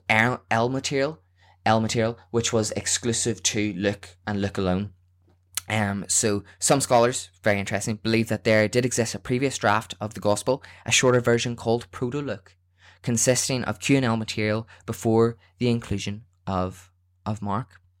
L-, L material, L material, which was exclusive to Luke and Luke alone. Um, so some scholars, very interesting, believe that there did exist a previous draft of the gospel, a shorter version called Proto Luke, consisting of Q and L material before the inclusion of of Mark.